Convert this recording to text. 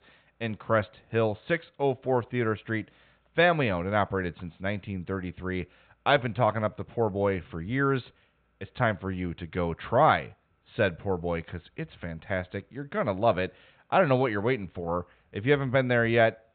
in Crest Hill, 604 Theater Street. Family owned and operated since 1933. I've been talking up the poor boy for years. It's time for you to go try, said poor boy, because it's fantastic. You're going to love it. I don't know what you're waiting for. If you haven't been there yet,